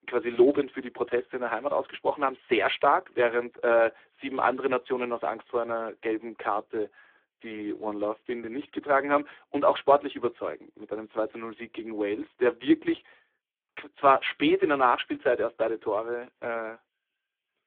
quasi lobend für die proteste in der heimat ausgesprochen haben sehr stark während äh, sieben andere nationen aus angst vor einer gelben karte die one love binde nicht getragen haben und auch sportlich überzeugend mit einem 2-0-sieg gegen wales der wirklich zwar spät in der nachspielzeit erst beide tore äh,